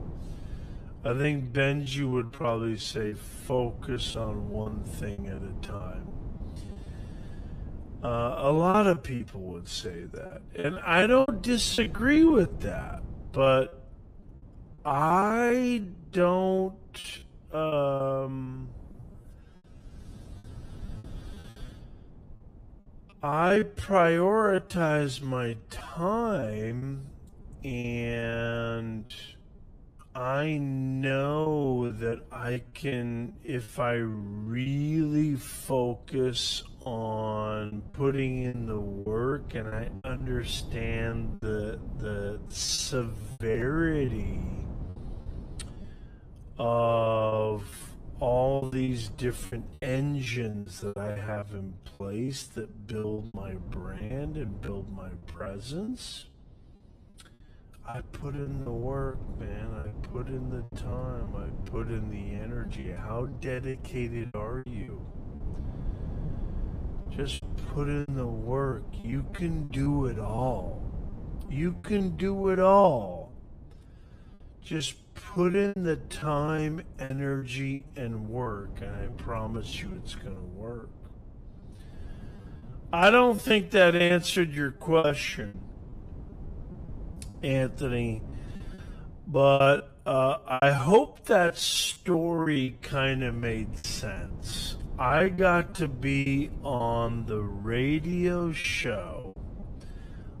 i think benji would probably say focus on one thing at a time uh, a lot of people would say that and i don't disagree with that but i don't um i prioritize my time and I know that I can if I really focus on putting in the work and I understand the the severity of all these different engines that I have in place that build my brand and build my presence. I put in the work, man. I put in the time, I put in the energy. How dedicated are you? Just put in the work. You can do it all. You can do it all. Just put in the time, energy, and work, and I promise you it's going to work. I don't think that answered your question. Anthony but uh, I hope that story kind of made sense. I got to be on the radio show